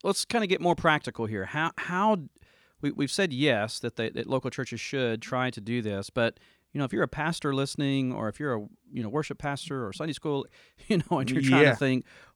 let's kind of get more practical here how how we, we've said yes that they, that local churches should try to do this but you know if you're a pastor listening or if you're a you know, worship pastor or Sunday school you know and you're trying yeah. to think